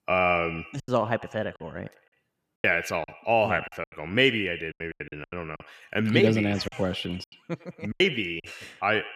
Um, this is all hypothetical, right? Yeah, it's all all yeah. hypothetical. Maybe I did, maybe I didn't. I don't know. And he maybe doesn't answer questions. maybe I,